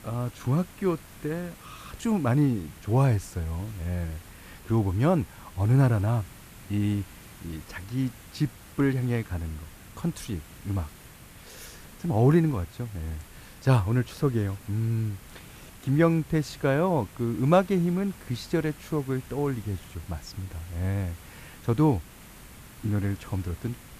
아, 중학교 때 아주 많이 좋아했어요 예 그러고 보면 어느 나라나 이~, 이 자기 집을 향해 가는 거 컨트리 음악 좀 어울리는 것 같죠 예자 오늘 추석이에요 음~ 김영태 씨가요, 그, 음악의 힘은 그 시절의 추억을 떠올리게 해주죠. 맞습니다. 예. 저도 이 노래를 처음 들었던